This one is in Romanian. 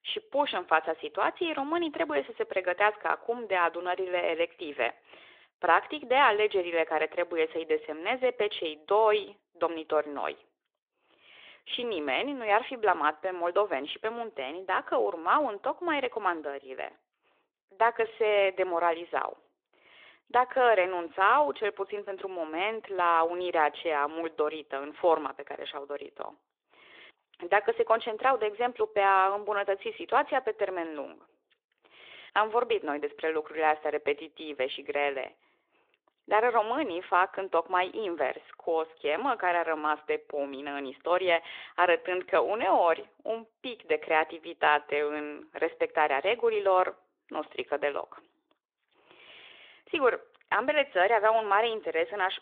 Și puși în fața situației, românii trebuie să se pregătească acum de adunările elective, practic de alegerile care trebuie să-i desemneze pe cei doi domnitori noi. Și nimeni nu i-ar fi blamat pe moldoveni și pe munteni dacă urmau în tocmai recomandările, dacă se demoralizau. Dacă renunțau, cel puțin pentru un moment, la unirea aceea mult dorită în forma pe care și-au dorit-o. Dacă se concentrau, de exemplu, pe a îmbunătăți situația pe termen lung. Am vorbit noi despre lucrurile astea repetitive și grele, dar românii fac în tocmai invers, cu o schemă care a rămas de pomină în istorie, arătând că uneori un pic de creativitate în respectarea regulilor nu strică deloc. Sigur, ambele țări aveau un mare interes în